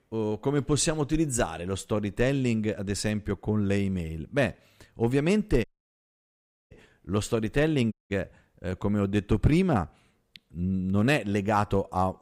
come possiamo utilizzare lo storytelling ad esempio con le email? Beh, ovviamente lo storytelling, uh, come ho detto prima... Non è legato a